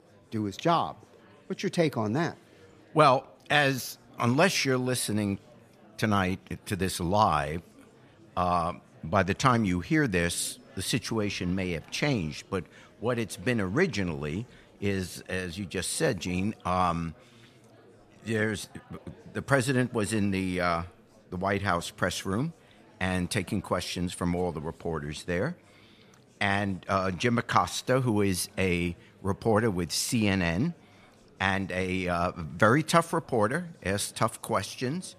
do his job. What's your take on that? Well, as unless you're listening tonight to this live. Uh, by the time you hear this, the situation may have changed, but what it's been originally is, as you just said, Gene, um, there's the president was in the uh, the White House press room and taking questions from all the reporters there. And uh, Jim Acosta, who is a reporter with CNN and a uh, very tough reporter, asked tough questions